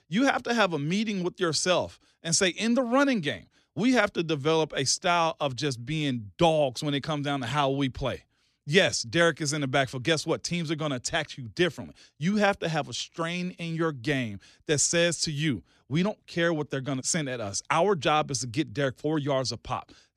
you have to have a meeting with yourself and say in the running game we have to develop a style of just being dogs when it comes down to how we play Yes, Derek is in the backfield. Guess what? Teams are going to attack you differently. You have to have a strain in your game that says to you, we don't care what they're going to send at us. Our job is to get Derek four yards a pop,